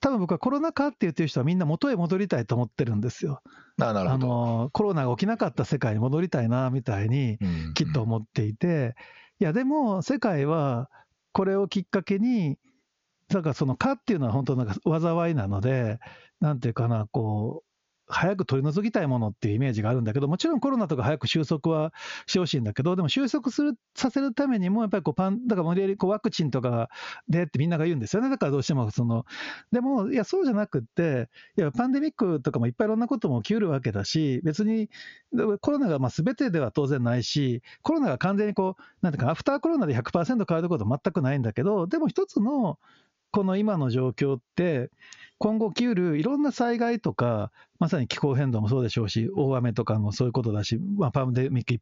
多分僕はコロナかって言ってる人はみんな元へ戻りたいと思ってるんですよ。なあなるほどあのコロナが起きなかった世界に戻りたいなみたいにきっと思っていて、うんうん、いやでも世界はこれをきっかけにんからその「か」っていうのは本当なんか災いなので何て言うかなこう。早く取り除きたいものっていうイメージがあるんだけど、もちろんコロナとか早く収束はしてほしいんだけど、でも収束するさせるためにも、やっぱりこうパン、だから無理やりこうワクチンとかでってみんなが言うんですよね、だからどうしてもその、でも、いや、そうじゃなくって、いやパンデミックとかもいっぱいいろんなことも起きるわけだし、別にコロナがまあ全てでは当然ないし、コロナが完全にこう、なんていうか、アフターコロナで100%変わることは全くないんだけど、でも一つのこの今の状況って、今後起きるいろんな災害とか、まさに気候変動もそうでしょうし大雨とかもそういうことだし、まあ、パンデミックい